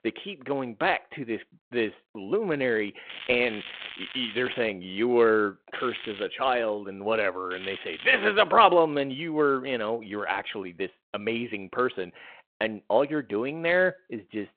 they keep going back to this this luminary, and they're saying you were cursed as a child and whatever. And they say this is a problem, and you were, you know, you're actually this amazing person, and all you're doing there is